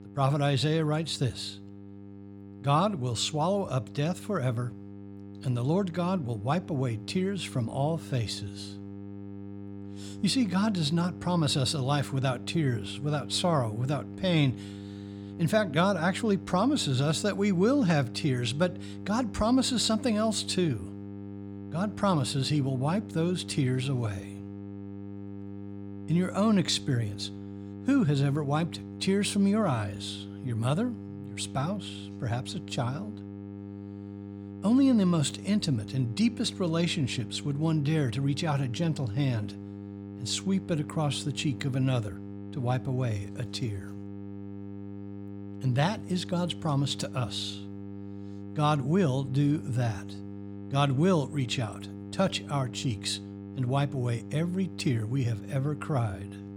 The prophet Isaiah writes this God will swallow up death forever, and the Lord God will wipe away tears from all faces. You see, God does not promise us a life without tears, without sorrow, without pain. In fact, God actually promises us that we will have tears, but God promises something else too. God promises he will wipe those tears away. In your own experience, who has ever wiped tears from your eyes? Your mother? Your spouse? Perhaps a child? Only in the most intimate and deepest relationships would one dare to reach out a gentle hand and sweep it across the cheek of another to wipe away a tear. And that is God's promise to us. God will do that. God will reach out, touch our cheeks, and wipe away every tear we have ever cried.